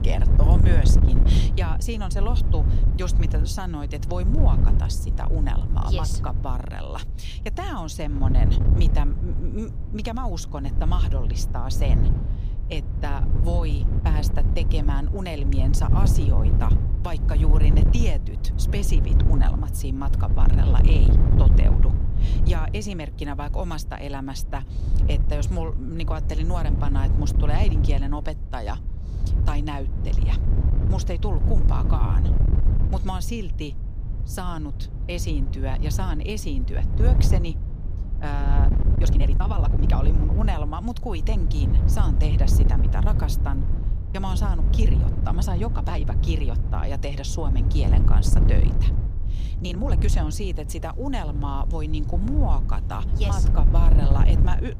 kertoo myöskin. Ja siinä on se lohtu, just mitä sanoit, että voi muokata sitä unelmaa yes. matkan varrella. Ja tämä on semmoinen, m- m- mikä mä uskon, että mahdollistaa sen, että voi... Päästä tekemään unelmiensa asioita, vaikka juuri ne tietyt spesifit unelmat siinä matkan varrella ei toteudu. Ja esimerkkinä vaikka omasta elämästä, että jos mul, niin ajattelin nuorempana, että musta tulee äidinkielen opettaja tai näyttelijä, musta ei tullut kumpaakaan. Mutta mä oon silti saanut esiintyä ja saan esiintyä työkseni. Ää, Joskin eri tavalla kuin mikä oli mun unelma, mutta kuitenkin saan tehdä sitä, mitä rakastan. Ja mä oon saanut kirjoittaa. Mä saan joka päivä kirjoittaa ja tehdä suomen kielen kanssa töitä. Niin mulle kyse on siitä, että sitä unelmaa voi niin muokata yes. matkan varrella. Että mä